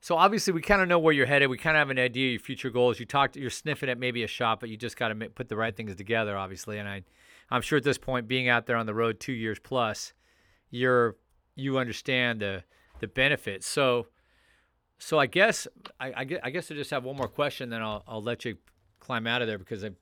so obviously we kind of know where you're headed. We kind of have an idea your future goals. You talked, you're sniffing at maybe a shot, but you just got to put the right things together, obviously. And I, I'm sure at this point, being out there on the road two years plus, you're, you understand the, the benefits. So, so I guess I, I guess I just have one more question, then I'll, I'll let you climb out of there because I'm